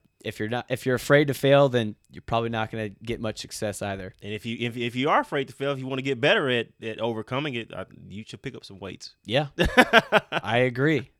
If you're not, if you're afraid to fail, then you're probably not going to get much success either. And if you if, if you are afraid to fail, if you want to get better at at overcoming it, uh, you should pick up some weights. Yeah, I agree.